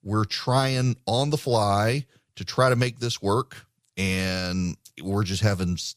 we're trying on the fly to try to make this work, and we're just having